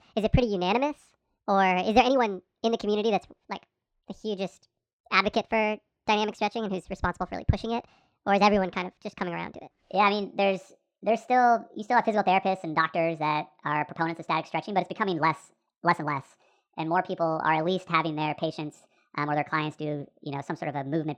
is it pretty unanimous or is there anyone in the community that's like the hugest advocate for dynamic stretching and who's responsible for really pushing it or is everyone kind of just coming around to it? Yeah, I mean, there's there's still you still have physical therapists and doctors that are proponents of static stretching, but it's becoming less less and less and more people are at least having their patients um, or their clients do you know some sort of a movement